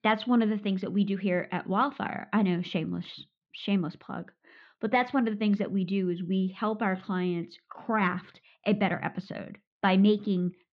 that's one of the things that we do here at wildfire i know shameless shameless plug but that's one of the things that we do is we help our clients craft a better episode by making